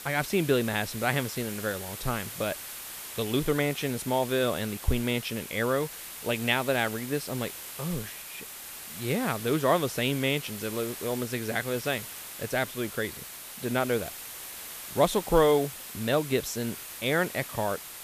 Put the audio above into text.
like I've seen Billy Madison, but I haven't seen it in a very long time. But the Luther Mansion in Smallville and the Queen Mansion in Arrow, like now that I read this, I'm like, oh shit. Yeah, those are the same mansions. It look almost exactly the same. It's absolutely crazy. Did not know that. Russell Crowe, Mel Gibson, Aaron Eckhart,